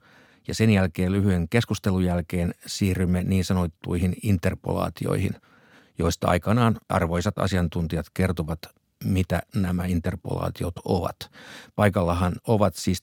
Ja sen jälkeen lyhyen keskustelun jälkeen siirrymme niin sanottuihin interpolaatioihin, joista aikanaan arvoisat asiantuntijat kertovat mitä nämä interpolaatiot ovat. Paikallahan ovat siis